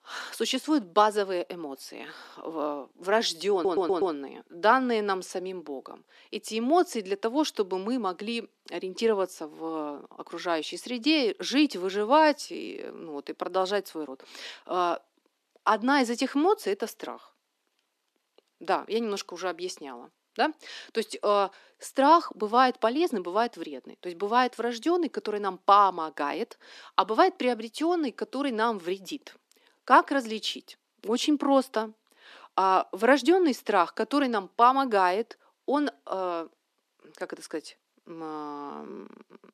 Существуют базовые эмоции, врожденные, данные нам самим Богом. Эти эмоции для того, чтобы мы могли ориентироваться в окружающей среде, жить, выживать и, вот, и продолжать свой род. Одна из этих эмоций ⁇ это страх. Да, я немножко уже объясняла. Да? То есть э, страх бывает полезный, бывает вредный. То есть бывает врожденный, который нам помогает, а бывает приобретенный, который нам вредит. Как различить? Очень просто. Э, врожденный страх, который нам помогает, он э, как это сказать, э,